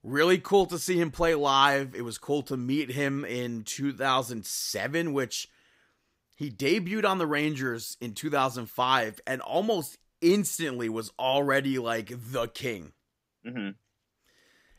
really cool to see him play live. It was cool to meet him in two thousand seven, which he debuted on the Rangers in two thousand five and almost instantly was already like the king mm-hmm